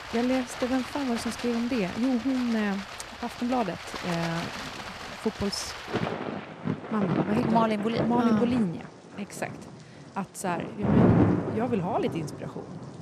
Jag läste, vem fan var det som skrev om det? Jo, hon på Aftonbladet, eh, fotbollsmamman, vad heter hon? Malin Bolin. Malin ah. Bolin ja. Exakt. Att men, jag vill ha lite inspiration.